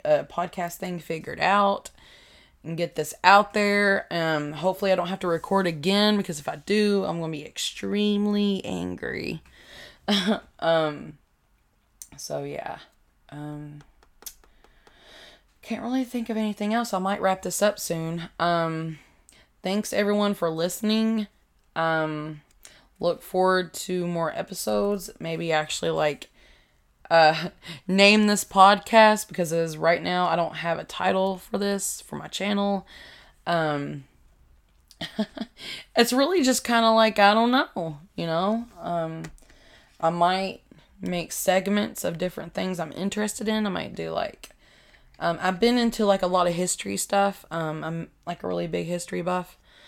uh podcast thing figured out and get this out there. Um hopefully I don't have to record again because if I do, I'm going to be extremely angry. um so yeah. Um can't really think of anything else. I might wrap this up soon. Um thanks everyone for listening. Um look forward to more episodes maybe actually like uh name this podcast because as right now I don't have a title for this for my channel um it's really just kind of like I don't know you know um i might make segments of different things i'm interested in i might do like um, i've been into like a lot of history stuff um i'm like a really big history buff